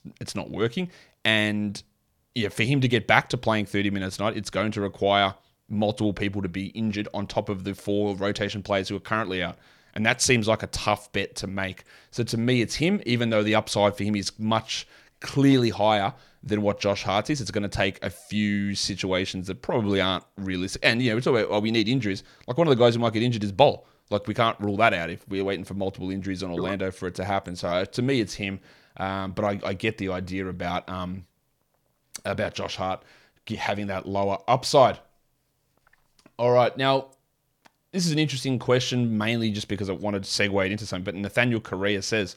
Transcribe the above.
it's not working. And yeah, for him to get back to playing 30 minutes a night it's going to require multiple people to be injured on top of the four rotation players who are currently out and that seems like a tough bet to make so to me it's him even though the upside for him is much clearly higher than what josh hart is it's going to take a few situations that probably aren't realistic and you know we're about, well, we need injuries like one of the guys who might get injured is Ball. like we can't rule that out if we're waiting for multiple injuries on You're orlando right. for it to happen so to me it's him um, but I, I get the idea about um, about Josh Hart having that lower upside. All right, now, this is an interesting question, mainly just because I wanted to segue into something, but Nathaniel Correa says.